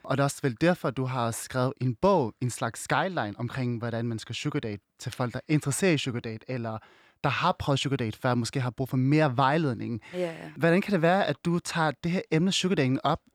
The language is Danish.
Og det er også vel derfor, du har skrevet en bog, en slags skyline omkring, hvordan man skal sugardate, til folk, der er interesseret i eller der har prøvet sugardate, før måske har brug for mere vejledning. Ja. Hvordan kan det være, at du tager det her emne sugardate op,